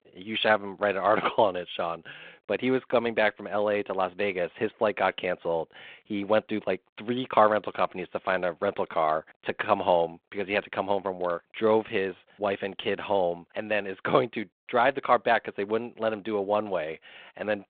you should have him write an article on it, Sean. But he was coming back from LA to Las Vegas. His flight got canceled. He went through like three car rental companies to find a rental car to come home because he had to come home from work, drove his wife and kid home, and then is going to drive the car back because they wouldn't let him do a one way and then